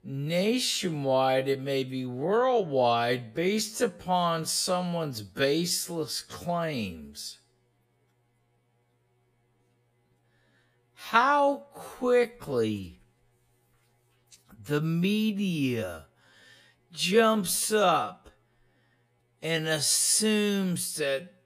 nationwide and maybe worldwide based upon someone's baseless claims. How quickly the media jumps up and assumes that